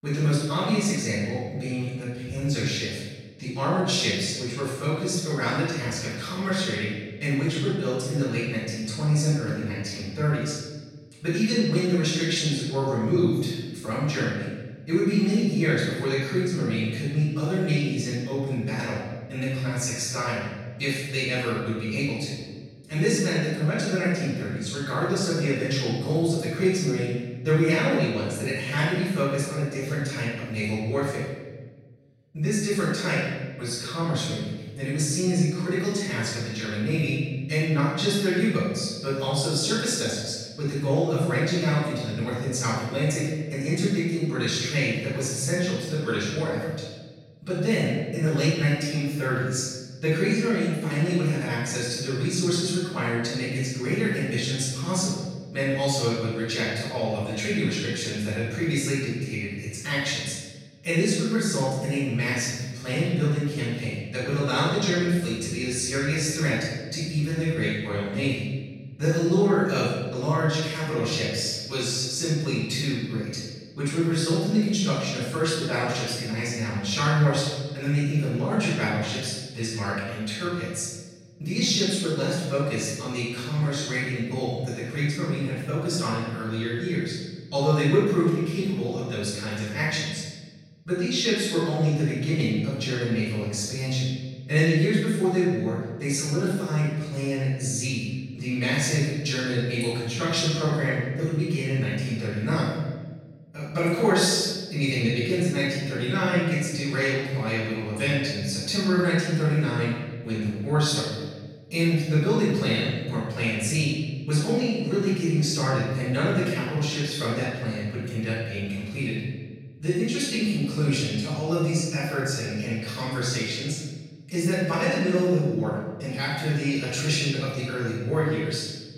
With the most obvious example being the Panzerschiff, the armored ships which were focused around the task of commerce raiding and which were built in the late 1920s and early 1930s. But even when the restrictions were removed from Germany, it would be many years before the Kriegsmarine could meet other navies in open battle in the classic style, if they ever would be able to. And this meant that for much of the 1930s, regardless of the eventual goals of the Kriegsmarine, the reality was that it had to be focused on a different type of naval warfare. This different type was commerce raiding, and it was seen as a critical task of the German Navy. And not just their U boats, but also surface vessels, with the goal of ranging out into the North and South Atlantic and interdicting British trade that was essential to the British war effort. But then, in the late 1930s, the Kriegsmarine finally would have access to the resources required to make its greater ambitions possible, and also it would reject all of the treaty restrictions that had previously dictated its actions and this would result in a massive planned building campaign that would allow the german fleet to be a serious threat to even the great royal navy. the allure of large capital ships was simply too great, which would result in the construction of first the battleships "gneisenau" and "scharnhorst," and then the even larger battleships "bismarck" and "tirpitz." these ships were less focused on the commerce raiding goal that the kriegsmarine had focused on in earlier years, although they would prove to be capable of those kinds of actions. But these ships were only the beginning of German naval expansion. And in the years before they war, they solidified Plan Z, the massive German naval construction program that would begin in 1939. Uh, but of course, anything that begins in 1939 gets derailed by a little event in September of 1939 when the war started. And the building plan, or Plan Z was only really getting started, and none of the capital ships from that plan would end up being completed. The interesting conclusion to all of these efforts and, and conversations is that by the middle of the war, and after the attrition of the early war years,